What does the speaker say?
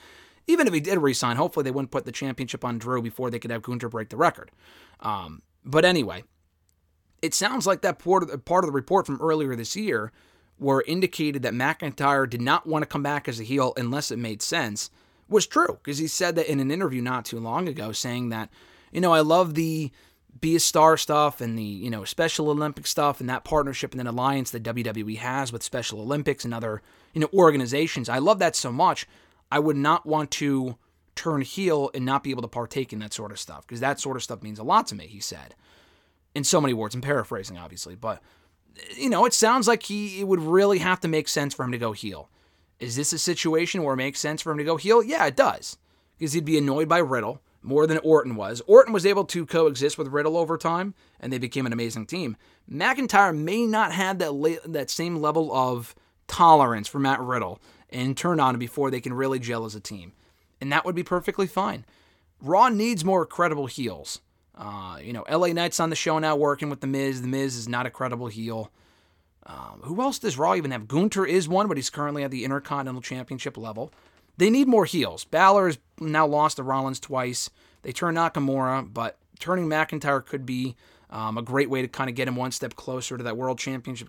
Even if he did re-sign, hopefully they wouldn't put the championship on Drew before they could have Gunter break the record. Um, but anyway it sounds like that part of, the, part of the report from earlier this year where indicated that mcintyre did not want to come back as a heel unless it made sense was true because he said that in an interview not too long ago saying that you know i love the be a star stuff and the you know special Olympics stuff and that partnership and that alliance that wwe has with special olympics and other you know organizations i love that so much i would not want to turn heel and not be able to partake in that sort of stuff because that sort of stuff means a lot to me he said in so many words, I'm paraphrasing, obviously, but you know, it sounds like he it would really have to make sense for him to go heal. Is this a situation where it makes sense for him to go heal? Yeah, it does. Because he'd be annoyed by Riddle more than Orton was. Orton was able to coexist with Riddle over time, and they became an amazing team. McIntyre may not have that, le- that same level of tolerance for Matt Riddle and turn on him before they can really gel as a team. And that would be perfectly fine. Raw needs more credible heels. Uh, you know, LA Knight's on the show now, working with the Miz. The Miz is not a credible heel. Um, who else does Raw even have? Gunter is one, but he's currently at the Intercontinental Championship level. They need more heels. Balor has now lost to Rollins twice. They turn Nakamura, but turning McIntyre could be um, a great way to kind of get him one step closer to that World